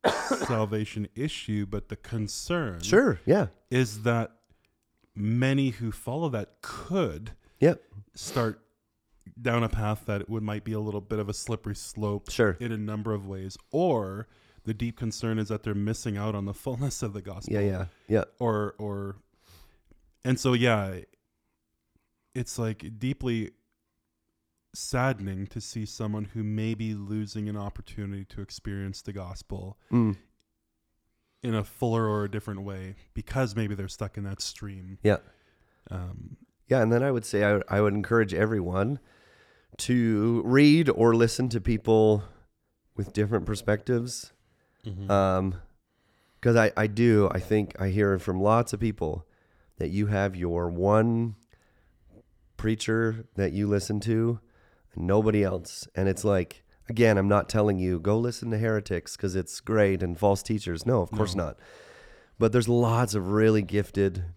salvation issue but the concern sure yeah is that many who follow that could yep start down a path that it would might be a little bit of a slippery slope sure. in a number of ways or the deep concern is that they're missing out on the fullness of the gospel yeah yeah yeah or or and so yeah it's like deeply Saddening to see someone who may be losing an opportunity to experience the gospel mm. in a fuller or a different way because maybe they're stuck in that stream. Yeah. Um, yeah. And then I would say I, w- I would encourage everyone to read or listen to people with different perspectives. Because mm-hmm. um, I, I do. I think I hear from lots of people that you have your one preacher that you listen to nobody else and it's like again i'm not telling you go listen to heretics because it's great and false teachers no of course no. not but there's lots of really gifted